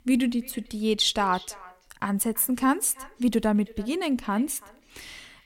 wie du die zu Diätstart ansetzen kannst, wie du damit beginnen kannst.